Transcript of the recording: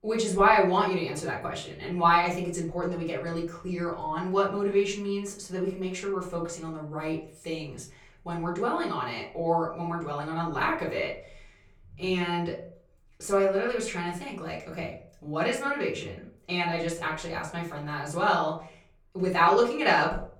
which is why I want you to answer that question and why I think it's important that we get really clear on what motivation means so that we can make sure we're focusing on the right things when we're dwelling on it or when we're dwelling on a lack of it. And so I literally was trying to think, like, okay, what is motivation? And I just actually asked my friend that as well without looking it up.